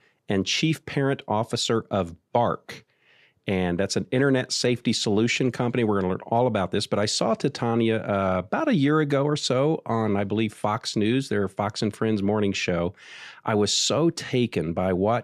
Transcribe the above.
and Chief Parent Officer of BARC. And that's an internet safety solution company. We're going to learn all about this. But I saw Titania uh, about a year ago or so on, I believe, Fox News, their Fox and Friends morning show. I was so taken by what